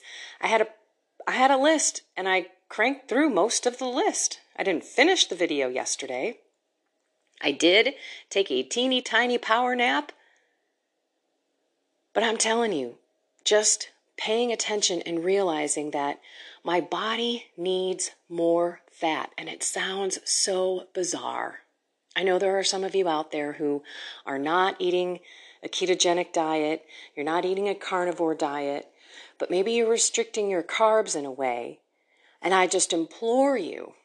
I had a I had a list and I cranked through most of the list. I didn't finish the video yesterday. I did take a teeny tiny power nap. But I'm telling you, just paying attention and realizing that my body needs more fat and it sounds so bizarre. I know there are some of you out there who are not eating a ketogenic diet, you're not eating a carnivore diet, but maybe you're restricting your carbs in a way. And I just implore you